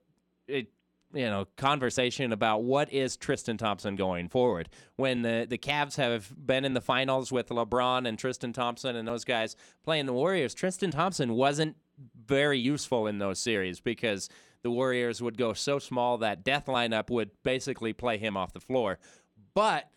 it, you know, conversation about what is Tristan Thompson going forward. When the, the Cavs have been in the finals with LeBron and Tristan Thompson and those guys playing the Warriors, Tristan Thompson wasn't very useful in those series because the Warriors would go so small that death lineup would basically play him off the floor. But...